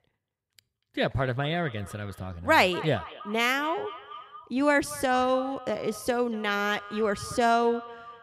Yeah, part of my arrogance that I was talking about. Right. Yeah. Now you are so, that is so not, you are so